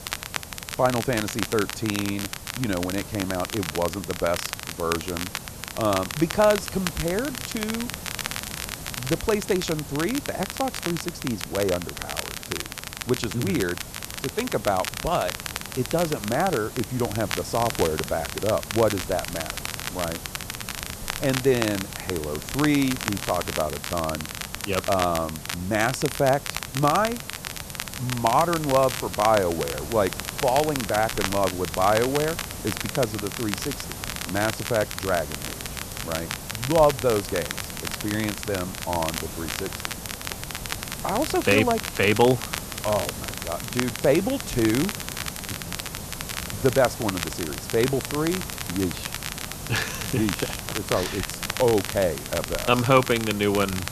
final fantasy 13 you know when it came out it wasn't the best version um, because compared to the playstation 3 the xbox 360 is way underpowered too which is mm-hmm. weird to think about but it doesn't matter if you don't have the software to back it up what does that matter right and then Halo 3, we've talked about a ton. Yep. Um, Mass Effect. My modern love for BioWare, like falling back in love with BioWare, is because of the 360. Mass Effect, Dragon Age, right? Love those games. Experience them on the 360. I also F- feel like. Fable. Oh, my God. Dude, Fable 2, mm-hmm. the best one of the series. Fable 3, yeesh. Yeesh. It's all it's okay at best. I'm hoping the new one